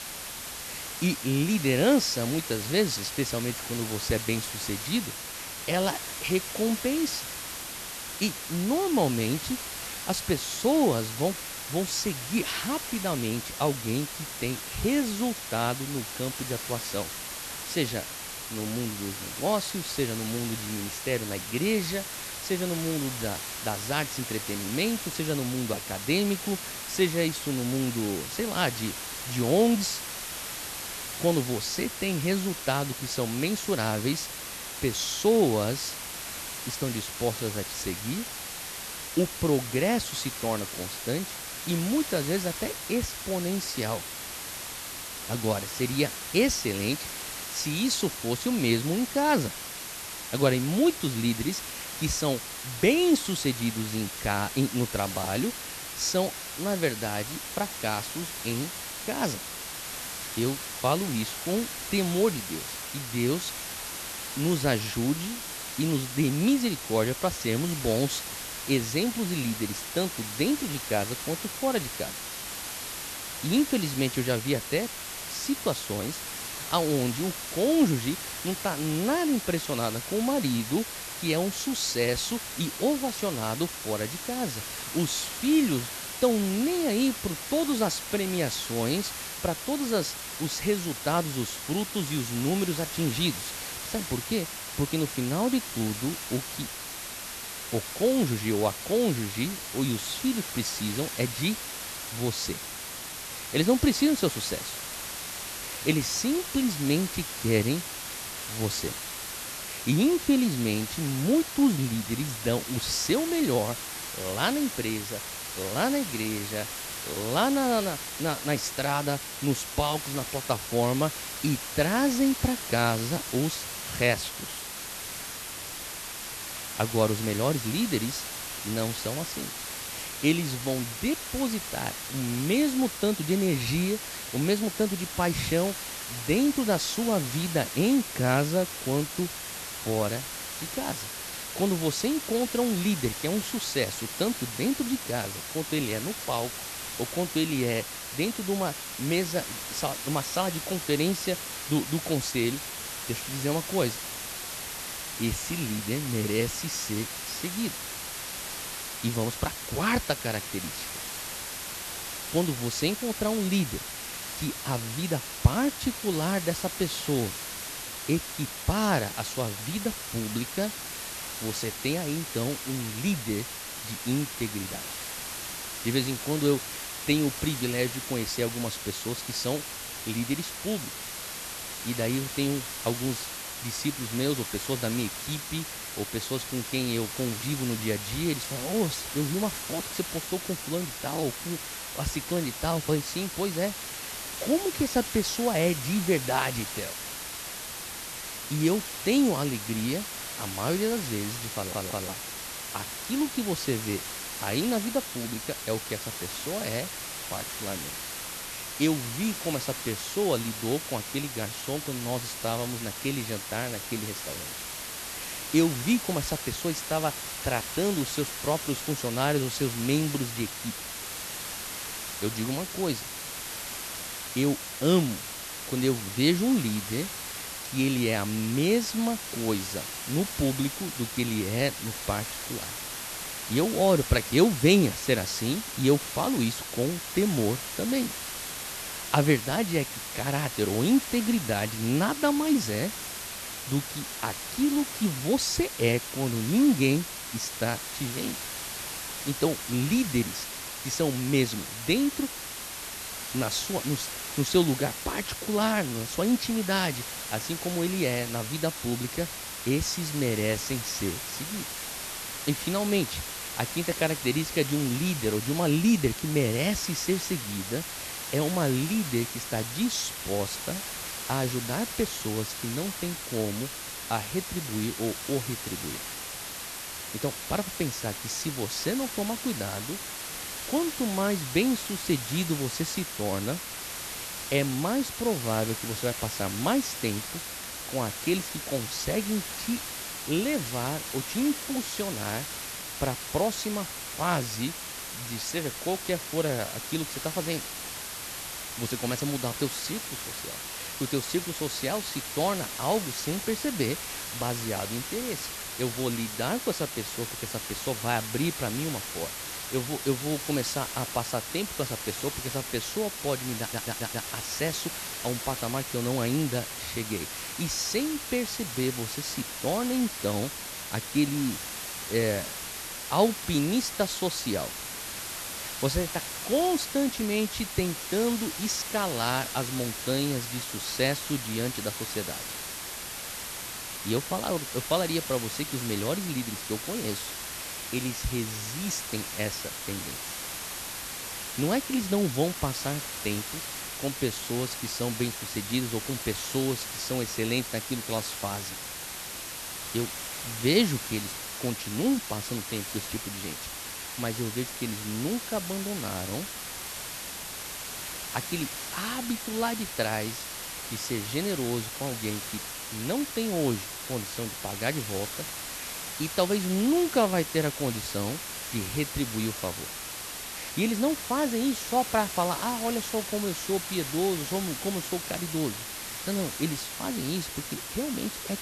E liderança, muitas vezes, especialmente quando você é bem sucedido, ela recompensa. E normalmente as pessoas vão, vão seguir rapidamente alguém que tem resultado no campo de atuação. Seja no mundo dos negócios, seja no mundo de ministério na igreja, seja no mundo da, das artes e entretenimento, seja no mundo acadêmico, seja isso no mundo, sei lá, de, de ONGs. Quando você tem resultado que são mensuráveis, pessoas. Estão dispostas a te seguir, o progresso se torna constante e muitas vezes até exponencial. Agora, seria excelente se isso fosse o mesmo em casa. Agora, em muitos líderes que são bem-sucedidos no trabalho, são, na verdade, fracassos em casa. Eu falo isso com temor de Deus, que Deus nos ajude. E nos dê misericórdia para sermos bons exemplos e líderes, tanto dentro de casa quanto fora de casa. E infelizmente eu já vi até. Situações aonde o cônjuge não está nada impressionado com o marido, que é um sucesso e ovacionado fora de casa. Os filhos estão nem aí por todas as premiações, para todos os resultados, os frutos e os números atingidos. Sabe por quê? Porque no final de tudo, o que o cônjuge ou a cônjuge ou os filhos precisam é de você. Eles não precisam do seu sucesso. Eles simplesmente querem você. E infelizmente, muitos líderes dão o seu melhor lá na empresa, lá na igreja, lá na, na, na, na estrada, nos palcos, na plataforma e trazem para casa os restos. Agora, os melhores líderes não são assim. Eles vão depositar o mesmo tanto de energia, o mesmo tanto de paixão dentro da sua vida em casa, quanto fora de casa. Quando você encontra um líder que é um sucesso, tanto dentro de casa, quanto ele é no palco, ou quanto ele é dentro de uma mesa, uma sala de conferência do, do conselho, deixa eu te dizer uma coisa. Esse líder merece ser seguido. E vamos para a quarta característica. Quando você encontrar um líder que a vida particular dessa pessoa equipara a sua vida pública, você tem aí então um líder de integridade. De vez em quando eu tenho o privilégio de conhecer algumas pessoas que são líderes públicos e daí eu tenho alguns discípulos meus, ou pessoas da minha equipe, ou pessoas com quem eu convivo no dia a dia, eles falam: "Ô, oh, eu vi uma foto que você postou com fulano de tal, ou com a ciclana de tal", eu falei: "Sim, pois é. Como que essa pessoa é de verdade, Tel?" E eu tenho a alegria, a maioria das vezes, de falar: "Aquilo que você vê aí na vida pública é o que essa pessoa é particularmente. Eu vi como essa pessoa lidou com aquele garçom quando nós estávamos naquele jantar naquele restaurante. Eu vi como essa pessoa estava tratando os seus próprios funcionários, os seus membros de equipe. Eu digo uma coisa: eu amo quando eu vejo um líder que ele é a mesma coisa no público do que ele é no particular. E eu oro para que eu venha a ser assim. E eu falo isso com temor também. A verdade é que caráter ou integridade nada mais é do que aquilo que você é quando ninguém está te vendo. Então, líderes que são mesmo dentro, na sua, no, no seu lugar particular, na sua intimidade, assim como ele é na vida pública, esses merecem ser seguidos. E finalmente, a quinta característica de um líder ou de uma líder que merece ser seguida é uma líder que está disposta a ajudar pessoas que não têm como a retribuir ou o retribuir. Então, para pensar que se você não toma cuidado, quanto mais bem-sucedido você se torna, é mais provável que você vai passar mais tempo com aqueles que conseguem te Levar ou te impulsionar para a próxima fase de seja qualquer for aquilo que você está fazendo. Você começa a mudar o teu círculo social e o teu círculo social se torna algo sem perceber, baseado em interesse. Eu vou lidar com essa pessoa porque essa pessoa vai abrir para mim uma porta. Eu vou, eu vou começar a passar tempo com essa pessoa porque essa pessoa pode me dar acesso a um patamar que eu não ainda cheguei. E sem perceber, você se torna então aquele é, alpinista social. Você está constantemente tentando escalar as montanhas de sucesso diante da sociedade. E eu, falar, eu falaria para você que os melhores líderes que eu conheço, eles resistem essa tendência. Não é que eles não vão passar tempo com pessoas que são bem-sucedidas ou com pessoas que são excelentes naquilo que elas fazem. Eu vejo que eles. Continuam passando tempo com esse tipo de gente, mas eu vejo que eles nunca abandonaram aquele hábito lá de trás de ser generoso com alguém que não tem hoje condição de pagar de volta e talvez nunca vai ter a condição de retribuir o favor. E eles não fazem isso só para falar: ah, olha só como eu sou piedoso, como eu sou caridoso. Não, não, eles fazem isso porque realmente é,